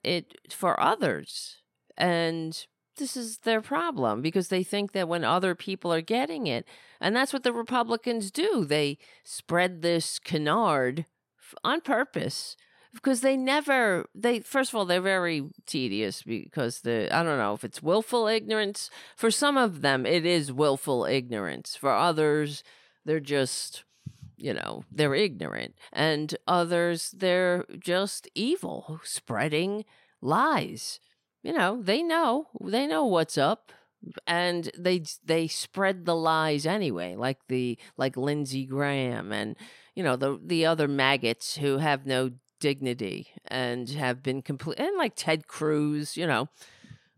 it for others and this is their problem because they think that when other people are getting it and that's what the Republicans do they spread this canard on purpose because they never they first of all they're very tedious because the I don't know if it's willful ignorance for some of them it is willful ignorance for others they're just you know they're ignorant and others they're just evil spreading lies you know they know they know what's up, and they they spread the lies anyway, like the like Lindsey Graham and you know the the other maggots who have no dignity and have been complete and like Ted Cruz, you know,